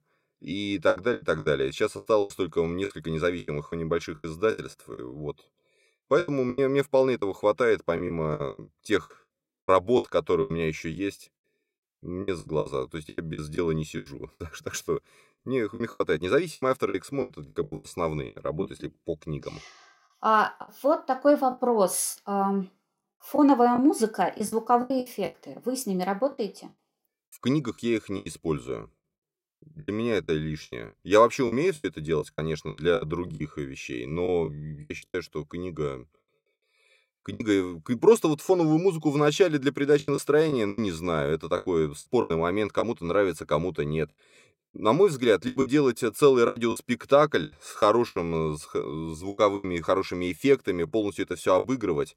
и так далее, и так далее. Сейчас осталось только несколько независимых и небольших издательств, и вот. Поэтому мне мне вполне этого хватает, помимо тех работ, которые у меня еще есть, мне за глаза. То есть я без дела не сижу, так что, так что мне, мне хватает. Независимые авторы Эксмо – это как бы основные работы, если по книгам. А вот такой вопрос. Фоновая музыка и звуковые эффекты. Вы с ними работаете? В книгах я их не использую. Для меня это лишнее. Я вообще умею все это делать, конечно, для других вещей, но я считаю, что книга. книга. Просто вот фоновую музыку в начале для придачи настроения ну, не знаю. Это такой спорный момент. Кому-то нравится, кому-то нет. На мой взгляд, либо делать целый радиоспектакль с хорошим с звуковыми и хорошими эффектами полностью это все